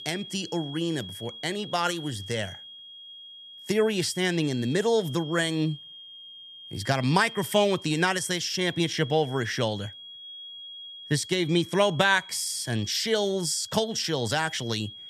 empty arena before anybody was there. Theory is standing in the middle of the ring. He's got a microphone with the United States Championship over his shoulder. This gave me throwbacks and chills, cold chills, actually,